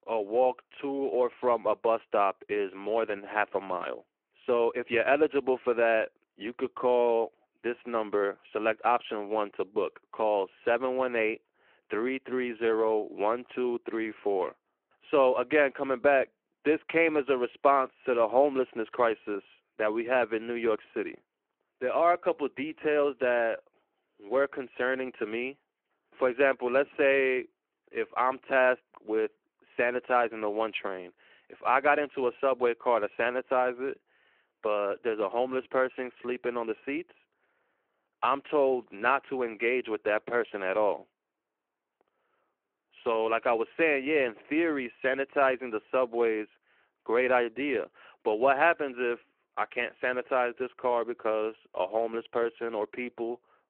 a walk to or from a bus stop is more than half a mile. So, if you're eligible for that, you could call this number, select option one to book. Call 718 330 1234. So, again, coming back. This came as a response to the homelessness crisis that we have in New York City. There are a couple details that were concerning to me. For example, let's say if I'm tasked with sanitizing the one train, if I got into a subway car to sanitize it, but there's a homeless person sleeping on the seats, I'm told not to engage with that person at all. So, like I was saying, yeah, in theory, sanitizing the subways, great idea. But what happens if I can't sanitize this car because a homeless person or people